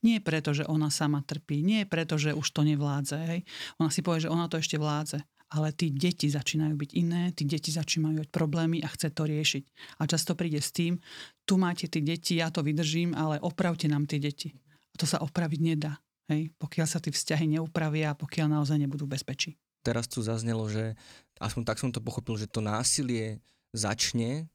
Nie preto, že ona sama trpí, nie preto, že už to nevládze. Hej. Ona si povie, že ona to ešte vládze. Ale tí deti začínajú byť iné, tí deti začínajú mať problémy a chce to riešiť. A často príde s tým, tu máte tí deti, ja to vydržím, ale opravte nám tie deti. A to sa opraviť nedá, hej? pokiaľ sa tí vzťahy neupravia a pokiaľ naozaj nebudú bezpečí. Teraz tu zaznelo, že aspoň tak som to pochopil, že to násilie začne,